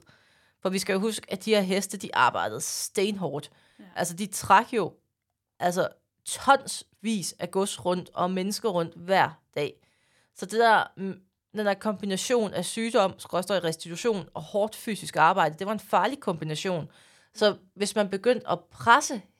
For vi skal jo huske, at de her heste, de arbejdede stenhårdt. Yeah. Altså, de træk jo altså, tonsvis af gods rundt og mennesker rundt hver dag. Så det der, den der kombination af sygdom, skrøster i restitution og hårdt fysisk arbejde, det var en farlig kombination. Så hvis man begyndte at presse